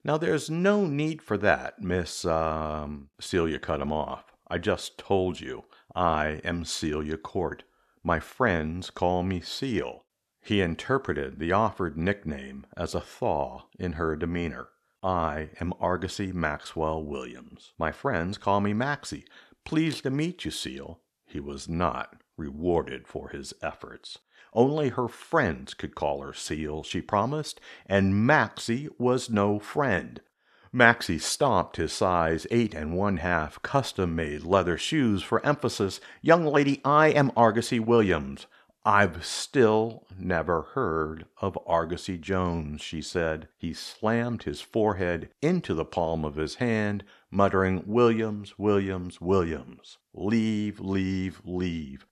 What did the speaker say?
Now there's no need for that, Miss, um... Celia cut him off. I just told you, I am Celia Court. My friends call me Seal. He interpreted the offered nickname as a thaw in her demeanor. "'I am Argosy Maxwell Williams. My friends call me Maxie. Pleased to meet you, Seal.' He was not rewarded for his efforts. Only her friends could call her Seal, she promised, and Maxie was no friend. Maxie stomped his size eight-and-one-half custom-made leather shoes for emphasis. "'Young lady, I am Argosy Williams.' I've still never heard of Argosy Jones, she said. He slammed his forehead into the palm of his hand, muttering, Williams, Williams, Williams. Leave, leave, leave,